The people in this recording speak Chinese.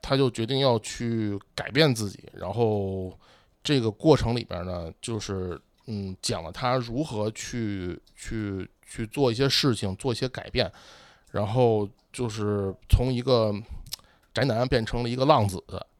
他就决定要去改变自己。然后这个过程里边呢，就是嗯，讲了他如何去去去做一些事情，做一些改变，然后。就是从一个宅男变成了一个浪子的